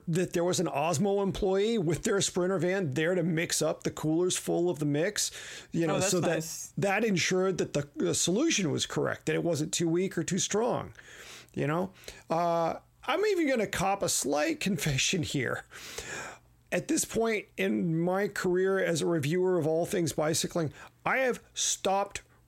that there was an Osmo employee with their Sprinter van there to mix up the coolers full of the mix, you know, oh, so nice. that that ensured that the, the solution was correct that it wasn't too weak or too strong, you know. Uh, I'm even gonna cop a slight confession here at this point in my career as a reviewer of all things bicycling i have stopped